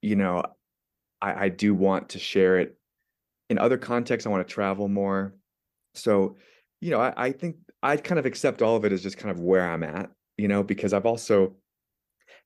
you know, I, I do want to share it in other contexts. I want to travel more. So, you know, I, I think I kind of accept all of it as just kind of where I'm at, you know, because I've also